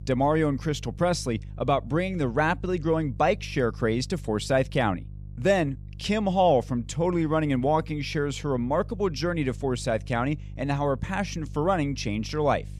Demario and Crystal Presley, about bringing the rapidly growing bike share craze to Forsyth County. Then, Kim Hall from Totally Running and Walking shares her remarkable journey to Forsyth County and how her passion for running changed her life.